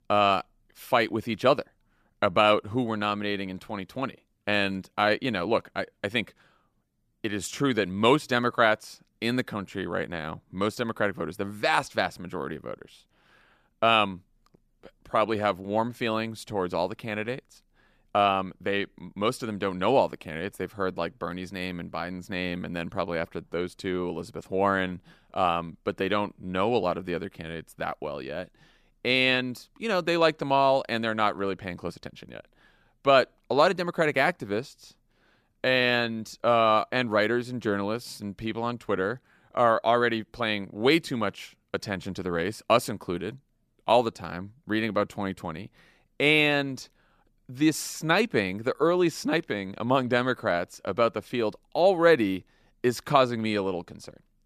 uh, fight with each other about who we're nominating in twenty twenty. And I, you know, look, I, I think it is true that most Democrats in the country right now, most Democratic voters, the vast, vast majority of voters, um, probably have warm feelings towards all the candidates. Um, they Most of them don't know all the candidates. They've heard like Bernie's name and Biden's name, and then probably after those two, Elizabeth Warren. Um, but they don't know a lot of the other candidates that well yet. And, you know, they like them all and they're not really paying close attention yet. But, a lot of Democratic activists and uh, and writers and journalists and people on Twitter are already paying way too much attention to the race, us included, all the time, reading about 2020, and the sniping, the early sniping among Democrats about the field, already is causing me a little concern.